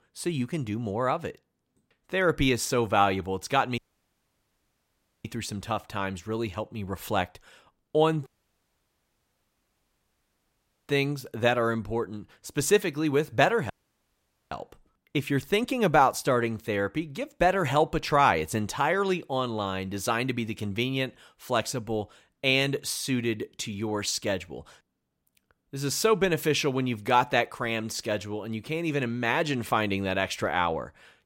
so you can do more of it. Therapy is so valuable. It's gotten me through some tough times, really helped me reflect on things that are important, specifically with BetterHelp. If you're thinking about starting therapy, give BetterHelp a try. It's entirely online, designed to be the convenient, flexible, and suited to your schedule. This is so beneficial when you've got that crammed schedule and you can't even imagine finding that extra hour.